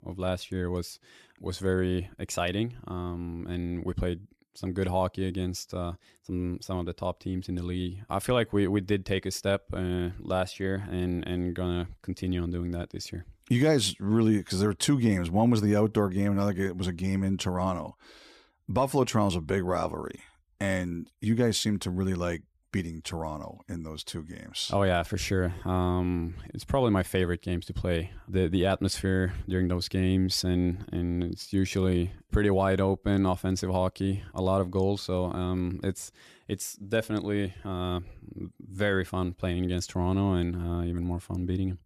of last year was was very exciting, um, and we played some good hockey against uh, some some of the top teams in the league. I feel like we we did take a step uh, last year and, and gonna continue on doing that this year. You guys really because there were two games. One was the outdoor game, another game was a game in Toronto. Buffalo Toronto is a big rivalry, and you guys seem to really like beating Toronto in those two games. Oh yeah, for sure. Um, it's probably my favorite games to play. The the atmosphere during those games and, and it's usually pretty wide open, offensive hockey, a lot of goals. So um, it's it's definitely uh, very fun playing against Toronto, and uh, even more fun beating him.